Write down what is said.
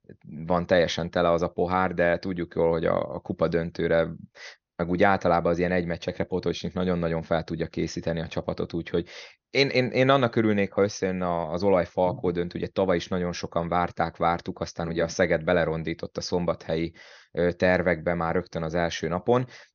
van teljesen tele az a pohár, de tudjuk jól, hogy a, a kupa döntőre meg úgy általában az ilyen egy meccsekre nagyon-nagyon fel tudja készíteni a csapatot, úgyhogy én, én, én annak örülnék, ha összejön az olaj falkó dönt, ugye tavaly is nagyon sokan várták, vártuk, aztán ugye a Szeged belerondított a szombathelyi tervekbe már rögtön az első napon,